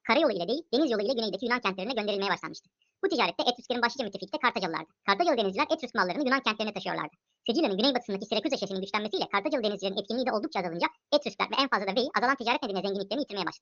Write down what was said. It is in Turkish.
karayolu ile değil deniz yolu ile güneydeki Yunan kentlerine gönderilmeye başlanmıştı. Bu ticarette Etrusker'in başlıca müttefiki de Kartacalılardı. Kartacalı denizciler Etrüsk mallarını Yunan kentlerine taşıyorlardı. Sicilya'nın güneybatısındaki Siracusa şehrinin güçlenmesiyle Kartacalı denizcilerin etkinliği de oldukça azalınca Etrüskler ve en fazla da Vey azalan ticaret nedeniyle zenginliklerini yitirmeye